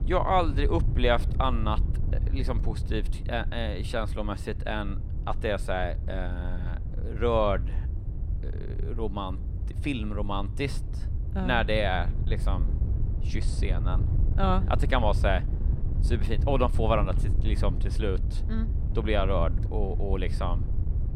Jag har aldrig upplevt annat, liksom positivt äh, känslomässigt än att det är så här, äh, rörd, romant filmromantiskt, ja. när det är liksom kyss ja. Att det kan vara så här, superfint, och de får varandra till, liksom, till slut, mm. då blir jag rörd och, och liksom,